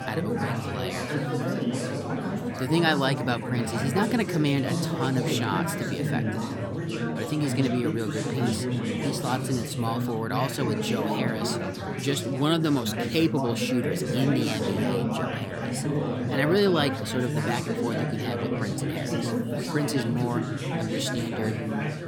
out of a wing player the thing i like about prince is he's not going to command a ton of shots to be effective but i think he's going to be a real good piece he slots in at small forward also with joe harris just one of the most capable shooters in the nba and joe harris and i really like sort of the back and forth you can have with prince and harris prince is more of your standard